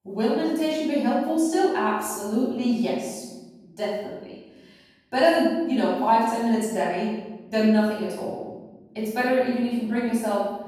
Will meditation be helpful still? Absolutely, yes. Definitely. Better than you know, five, ten minutes a day than nothing at all. It's better even if you bring yourself